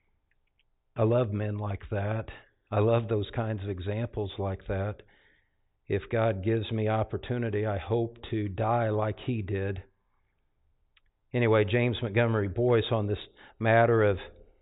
i love men like that i love those kinds of examples like that if god gives me opportunity i hope to die like he did anyway james montgomery boyce on this matter of